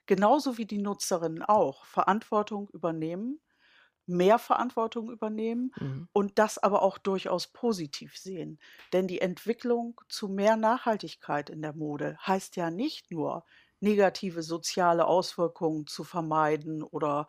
genauso wie die Nutzerinnen auch Verantwortung übernehmen, mehr Verantwortung übernehmen mhm. und das aber auch durchaus positiv sehen. Denn die Entwicklung zu mehr Nachhaltigkeit in der Mode heißt ja nicht nur, negative soziale Auswirkungen zu vermeiden oder